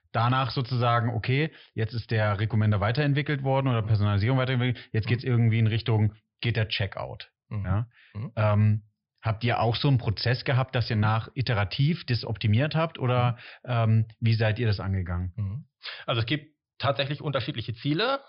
danach sozusagen, okay, jetzt ist der Recommender weiterentwickelt worden oder Personalisierung weiterentwickelt, jetzt geht mhm. irgendwie in Richtung geht der Checkout. Mhm. Ja? Mhm. Ähm, habt ihr auch so einen Prozess gehabt, dass ihr nach iterativ das optimiert habt oder mhm. ähm, wie seid ihr das angegangen? Mhm. Also es gibt tatsächlich unterschiedliche Ziele,